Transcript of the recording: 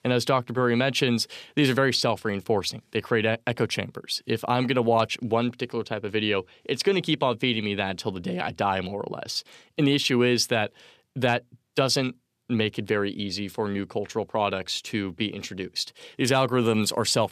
And as Dr. Burry mentions, these are very self reinforcing. They create echo chambers. If I'm going to watch one particular type of video, it's going to keep on feeding me that until the day I die, more or less. And the issue is that that doesn't. Make it very easy for new cultural products to be introduced. These algorithms are self